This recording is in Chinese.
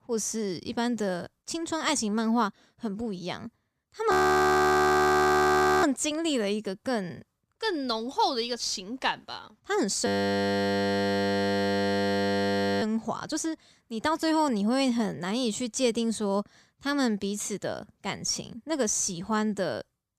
或是一般的青春爱情漫画很不一样，他们经历了一个更更浓厚的一个情感吧，它很升华，就是你到最后你会很难以去界定说他们彼此的感情那个喜欢的